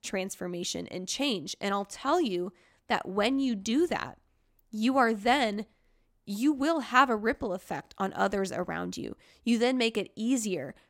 transformation and change. And I'll tell you that when you do that, you are then, you will have a ripple effect on others around you. You then make it easier